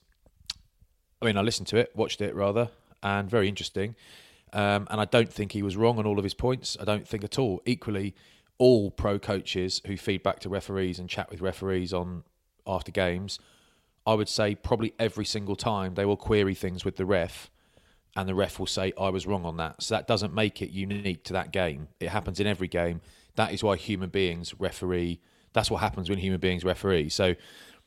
i mean i listened to it watched it rather and very interesting um and i don't think he was wrong on all of his points i don't think at all equally all pro coaches who feed back to referees and chat with referees on after games I would say probably every single time they will query things with the ref, and the ref will say, I was wrong on that. So that doesn't make it unique to that game. It happens in every game. That is why human beings referee. That's what happens when human beings referee. So,